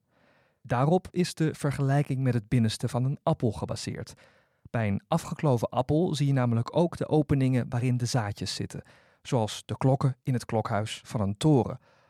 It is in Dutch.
Daarop is de vergelijking met het binnenste van een appel gebaseerd. Bij een afgekloven appel zie je namelijk ook de openingen waarin de zaadjes zitten, zoals de klokken in het klokhuis van een toren.